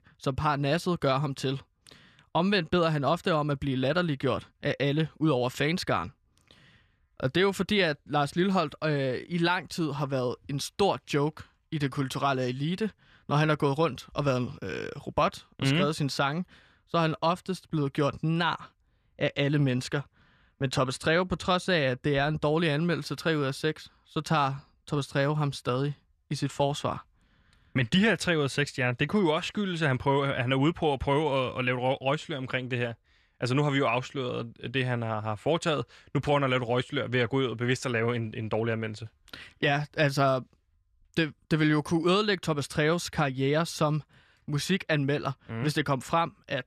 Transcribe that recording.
som par gør ham til. Omvendt beder han ofte om at blive latterliggjort af alle, udover fanskaren. Og det er jo fordi, at Lars Lilleholdt øh, i lang tid har været en stor joke i det kulturelle elite. Når han har gået rundt og været en, øh, robot og skrevet mm-hmm. sin sang, så er han oftest blevet gjort nar af alle mennesker. Men Thomas Treve, på trods af at det er en dårlig anmeldelse, 3 ud af 6, så tager Thomas Treve ham stadig i sit forsvar. Men de her 306 stjerner, det kunne jo også skyldes, at han, prøver, at han er ude på at prøve at, at lave røgslør omkring det her. Altså, nu har vi jo afsløret det, han har, har foretaget. Nu prøver han at lave røgslør ved at gå ud og bevidst og lave en, en dårlig anmeldelse. Ja, altså. Det, det ville jo kunne ødelægge Thomas Treves karriere som musikanmelder. Mm. hvis det kom frem, at